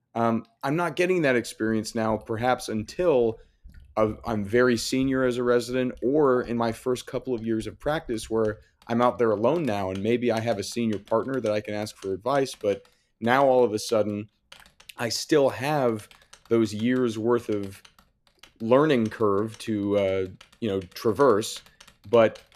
um, i'm not getting that experience now perhaps until i'm very senior as a resident or in my first couple of years of practice where I'm out there alone now, and maybe I have a senior partner that I can ask for advice. But now, all of a sudden, I still have those years worth of learning curve to uh, you know traverse. But